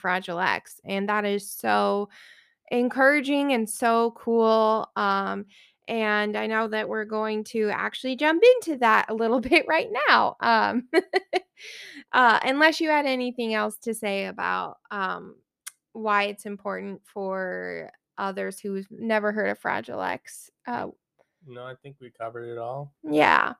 x and that is so encouraging and so cool um and I know that we're going to actually jump into that a little bit right now. Um, uh, unless you had anything else to say about um, why it's important for others who've never heard of Fragile X. Uh, no, I think we covered it all. Yeah